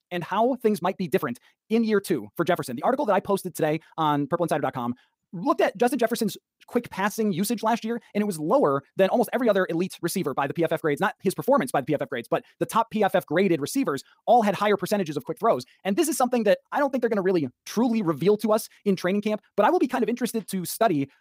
And how things might be different in year two for Jefferson. The article that I posted today on purpleinsider.com looked at Justin Jefferson's quick passing usage last year, and it was lower than almost every other elite receiver by the PFF grades. Not his performance by the PFF grades, but the top PFF graded receivers all had higher percentages of quick throws. And this is something that. I don't think they're going to really truly reveal to us in training camp, but I will be kind of interested to study